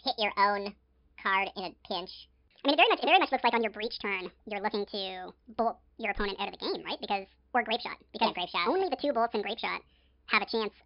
Hit your own card in a pinch. I mean, it very much—it very much looks like on your breach turn, you're looking to bolt your opponent out of the game, right? Because or grape shot. Because yeah, grape shot. only yeah. the two bolts and grape shot have a chance